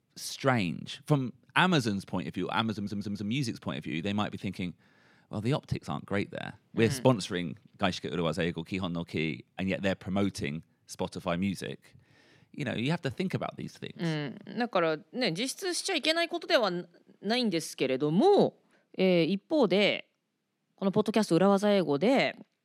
strange. From Amazon's point of view, Amazon Music's point of view, they might be thinking, だから、ね、実質しちゃいけないことではないんですけれども、えー、一方でこのポッドキャスト「裏技英語で」で